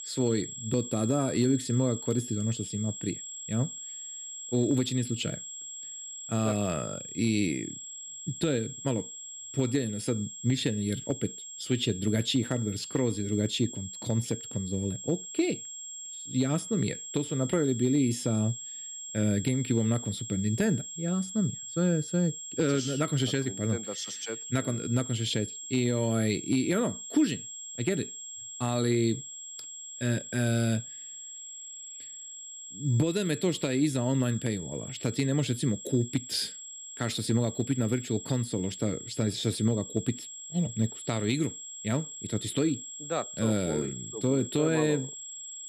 svoj do tada i uvijek si mogao koristiti ono što si ima prije. Jel? U, u većini slučaje. Dakle. I to je malo podijeljeno sad mišljenje jer opet Switch je drugačiji hardware skroz i drugačiji koncept konzole. Ok, jasno mi je. To su napravili bili i sa uh, Gamecube-om nakon Super Nintendo. Jasno mi je, sve, sve štš, uh, Nakon 64, pardon. Štš, nakon nakon štš, I, uh, i, I ono, kužim. I get it. Ali... Uh, uh, bode me to što je iza online paywalla, što ti ne možeš recimo kupit, kao što si mogao kupit na virtual console, što si mogao kupit ono, neku staru igru, jel? I to ti stoji. Da, to, uh, koji, to, to, je, to, koji, to je, je, koji, to